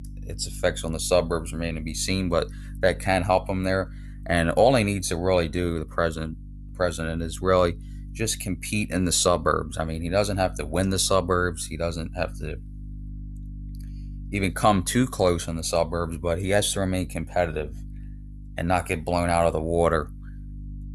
its effects on the suburbs remain to be seen. But that can help him there. And all he needs to really do, the president, the president, is really just compete in the suburbs. I mean, he doesn't have to win the suburbs. He doesn't have to. Even come too close in the suburbs, but he has to remain competitive and not get blown out of the water